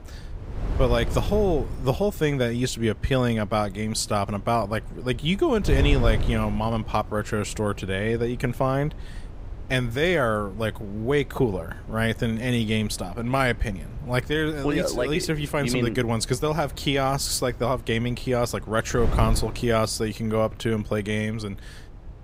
But like the whole the whole thing that used to be appealing about GameStop and about like like you go into any like you know mom and pop retro store today that you can find and they are like way cooler right than any gamestop in my opinion like they at, well, yeah, like, at least if you find you some mean... of the good ones because they'll have kiosks like they'll have gaming kiosks like retro console kiosks that you can go up to and play games and